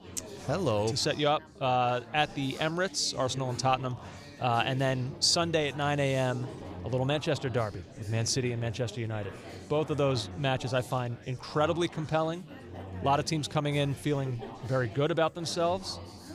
Hello. To set you up uh, at the Emirates, Arsenal and Tottenham, uh, and then Sunday at nine a.m. A little Manchester Derby with Man City and Manchester United. Both of those matches I find incredibly compelling. A lot of teams coming in feeling very good about themselves.